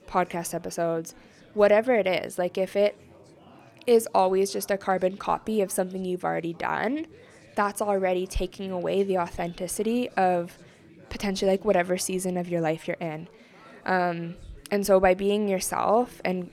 podcast episodes. Whatever it is, like if it is always just a carbon copy of something you've already done, that's already taking away the authenticity of potentially like whatever season of your life you're in. Um, and so, by being yourself and